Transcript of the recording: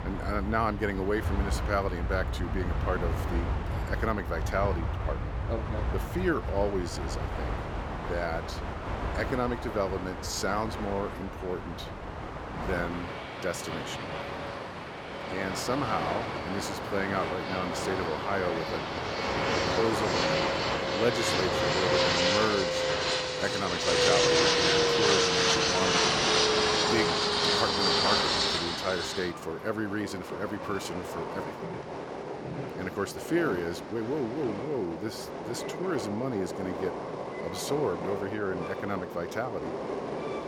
and, and now I'm getting away from municipality and back to being a part of the economic vitality department. Okay. The fear always is, I think, that economic development sounds more important than destination marketing. And somehow, and this is playing out right now in the state of Ohio with a, a proposal in the legislature where they're going to merge economic vitality and tourism into one. Big department of marketing for the entire state, for every reason, for every person, for everything. And of course, the fear is wait, whoa, whoa, whoa, this, this tourism money is going to get absorbed over here in economic vitality.